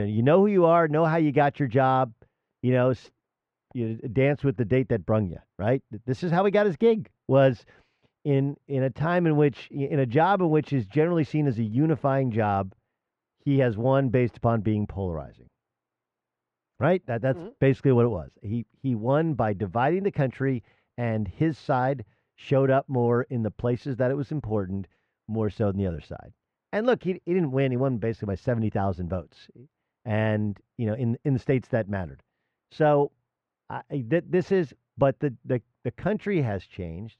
you know who you are know how you got your job you know you dance with the date that brung you right this is how he got his gig was in in a time in which in a job in which is generally seen as a unifying job he has won based upon being polarizing Right. That, that's mm-hmm. basically what it was. He he won by dividing the country and his side showed up more in the places that it was important, more so than the other side. And look, he, he didn't win. He won basically by 70,000 votes. And, you know, in, in the states that mattered. So I, th- this is but the, the, the country has